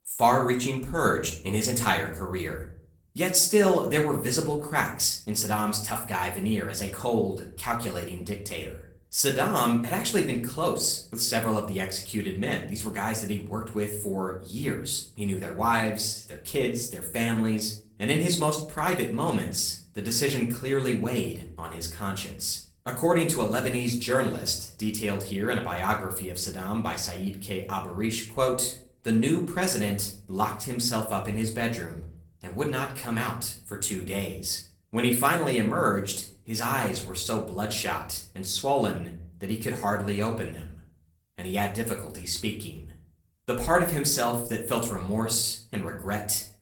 far-reaching purge in his entire career. Yet still, there were visible cracks in Saddam's tough guy veneer as a cold, calculating dictator. Saddam had actually been close with several of the executed men. These were guys that he'd worked with for years. He knew their wives, their kids, their families, and in his most private moments, the decision clearly weighed on his conscience. According to a Lebanese journalist, detailed here in a biography of Saddam by Saeed K. Abarish, quote, "'The new president locked himself up in his bedroom "'and would not come out for two days. "'When he finally emerged, his eyes were so bloodshot and swollen that he could hardly open them, and he had difficulty speaking. The part of himself that felt remorse and regret